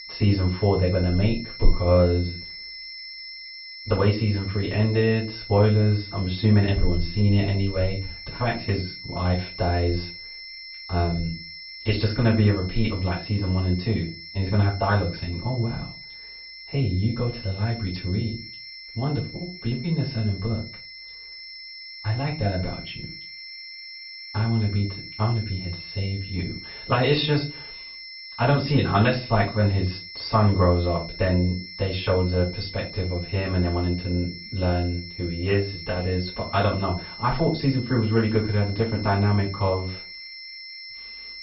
Season four, they're gonna make because the way season three ended—spoilers—I'm assuming everyone's seen it anyway. The fact his wife dies, um, it's just gonna be a repeat of like season one and two, and he's gonna have dialogue saying, "Oh wow, hey, you go to the library to read, wonderful, but you're reading a certain book." I like that about you. I wanna to be, to, I wanna be here to save you. Like it's just. I don't see it now. unless, like, when his son grows up, then they show the perspective of him and they're wanting to learn who he is, his dad is. But I don't know. I thought season three was really good because it had a different dynamic of,